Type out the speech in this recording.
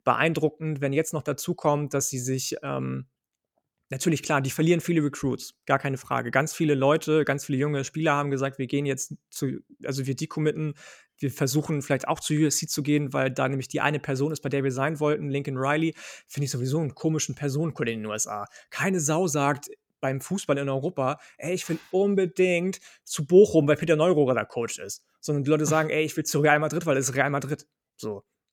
beeindruckend. Wenn jetzt noch dazu kommt, dass sie sich ähm, natürlich klar, die verlieren viele Recruits, gar keine Frage. Ganz viele Leute, ganz viele junge Spieler haben gesagt, wir gehen jetzt zu. Also wir decommitten, wir versuchen vielleicht auch zu USC zu gehen, weil da nämlich die eine Person ist, bei der wir sein wollten, Lincoln Riley. Finde ich sowieso einen komischen Personenkultin in den USA. Keine Sau sagt, beim Fußball in Europa, ey, ich will unbedingt zu Bochum, weil Peter Neururer der Coach ist. Sondern die Leute sagen, ey, ich will zu Real Madrid, weil es Real Madrid. So.